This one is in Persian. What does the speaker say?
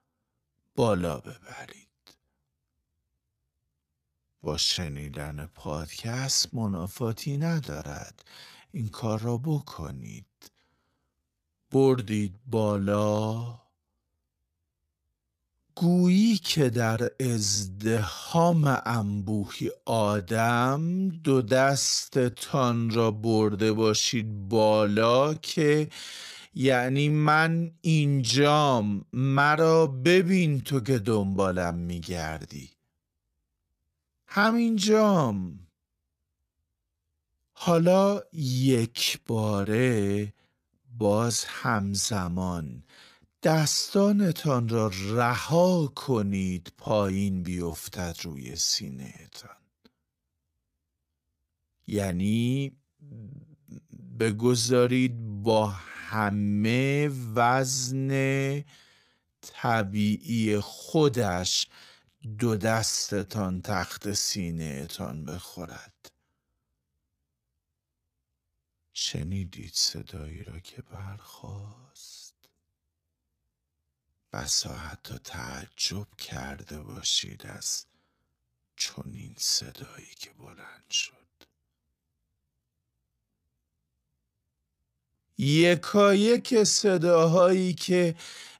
بالا ببرید با شنیدن پادکست منافاتی ندارد این کار را بکنید بردید بالا گویی که در ازدهام انبوهی آدم دو دستتان را برده باشید بالا که یعنی من اینجام مرا ببین تو که دنبالم میگردی همینجام حالا یک باره باز همزمان دستانتان را رها کنید پایین بیفتد روی سینهتان یعنی بگذارید با همه وزن طبیعی خودش دو دستتان تخت سینه اتان بخورد شنیدید صدایی را که برخواست بسا حتی تعجب کرده باشید از چون این صدایی که بلند شد یکا یک صداهایی